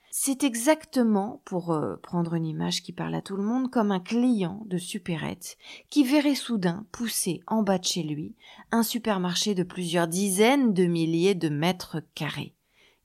C'est exactement, pour euh, prendre une image qui parle à tout le monde, comme un client de supérette qui verrait soudain pousser en bas de chez lui un supermarché de plusieurs dizaines de milliers de mètres carrés.